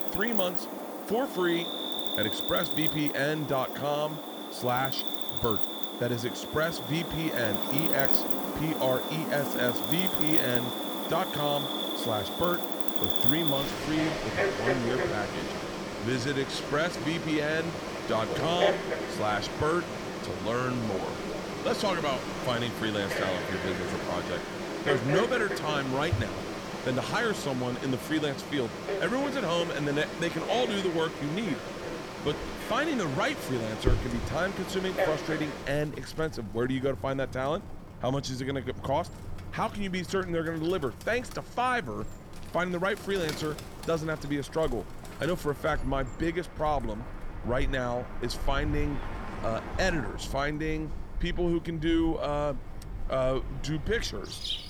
three months for free at expressvpn.com slash bert that is ExpressVPN, com slash BERT for three months free with a one year package. Visit ExpressVPN.com slash BERT to learn more. Let's talk about finding freelance talent for your business or project. There's no better time right now than to hire someone in the freelance field. Everyone's at home and then they can all do the work you need. But finding the right freelancer can be time-consuming, frustrating, and expensive. Where do you go to find that talent? How much is it going to cost? How can you be certain they're going to deliver? Thanks to Fiverr, finding the right freelancer doesn't have to be a struggle. I know for a fact my biggest problem right now is finding uh, editors, finding people who can do uh, uh, do pictures,